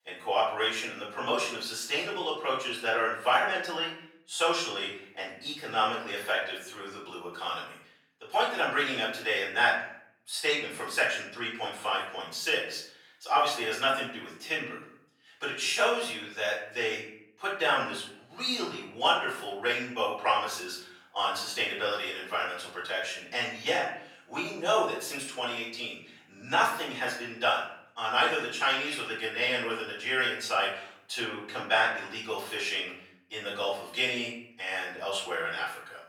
and cooperation and the promotion of sustainable approaches that are environmentally, socially and economically effective through the blue economy. The point that I'm bringing up today in that statement from section 3.5.6 so obviously it has nothing to do with timber, but it shows you that they put down this really wonderful rainbow promises on sustainability and environmental protection. And yet we know that since twenty eighteen, nothing has been done on either the Chinese or the Ghanaian or the Nigerian side to combat illegal fishing in the Gulf of Guinea and elsewhere in Africa.